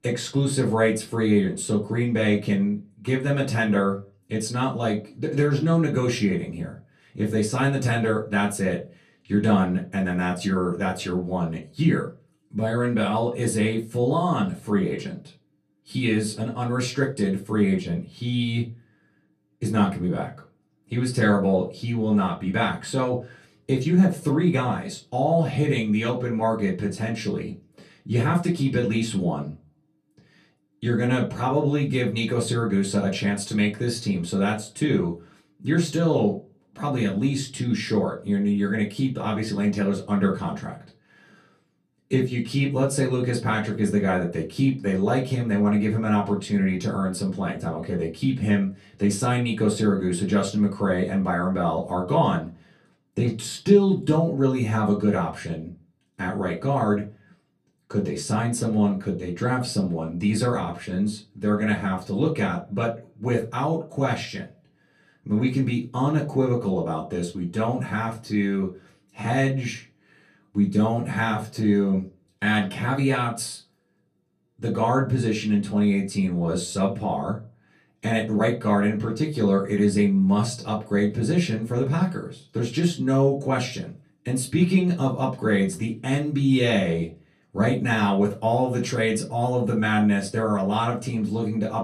exclusive rights free agents, so Green Bay can give them a tender. It's not like there's no negotiating here. If they sign the tender, that's it you're done and then that's your that's your one year byron bell is a full-on free agent he is an unrestricted free agent he is not going to be back he was terrible he will not be back so if you have three guys all hitting the open market potentially you have to keep at least one you're going to probably give nico siragusa a chance to make this team so that's two you're still probably at least too short. You're, you're going to keep, obviously, Lane Taylor's under contract. If you keep, let's say Lucas Patrick is the guy that they keep. They like him. They want to give him an opportunity to earn some playing time. Okay, they keep him. They sign Nico Sirigu. So Justin McRae and Byron Bell are gone. They still don't really have a good option at right guard. Could they sign someone? Could they draft someone? These are options they're going to have to look at. But without question, i mean we can be unequivocal about this we don't have to hedge we don't have to add caveats the guard position in 2018 was subpar and at right guard in particular it is a must upgrade position for the packers there's just no question and speaking of upgrades the nba Right now, with all of the trades, all of the madness, there are a lot of teams looking to